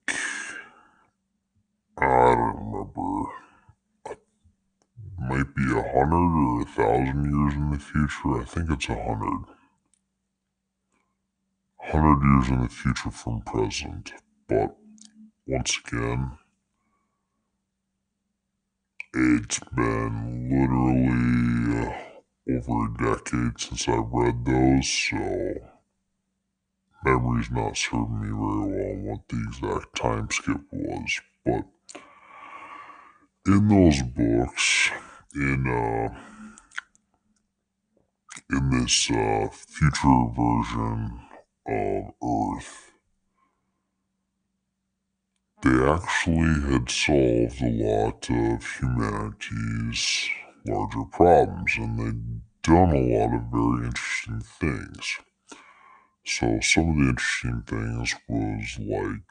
I don't remember. It might be a hundred or a thousand years in the future. I think it's a 100. 100 years in the future from present. But once again, it's been literally. Over a decade since I've read those, so memory's not serving me very well on what the exact time skip was. But in those books, in uh, in this uh, future version of Earth, they actually had solved a lot of humanity's larger problems, and they'd done a lot of very interesting things. So some of the interesting things was